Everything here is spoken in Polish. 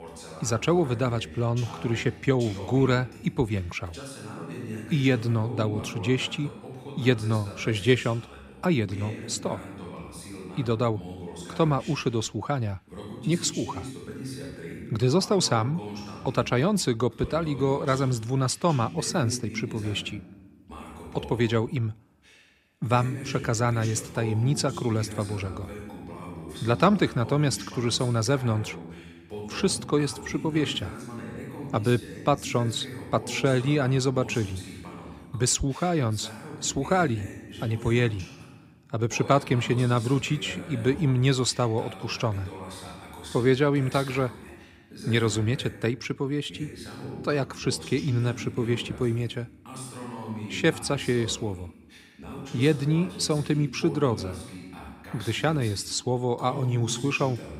i zaczęło wydawać plon, który się piął w górę i powiększał. I jedno dało trzydzieści, jedno sześćdziesiąt. A jedno, sto. I dodał: Kto ma uszy do słuchania, niech słucha. Gdy został sam, otaczający go pytali go razem z dwunastoma o sens tej przypowieści. Odpowiedział im: Wam przekazana jest tajemnica Królestwa Bożego. Dla tamtych natomiast, którzy są na zewnątrz, wszystko jest w przypowieściach, aby patrząc, patrzeli, a nie zobaczyli, by słuchając, słuchali, a nie pojęli. Aby przypadkiem się nie nawrócić i by im nie zostało odpuszczone. Powiedział im także: Nie rozumiecie tej przypowieści? To jak wszystkie inne przypowieści pojmiecie? Siewca się jej słowo. Jedni są tymi przy drodze. Gdy siane jest słowo, a oni usłyszą,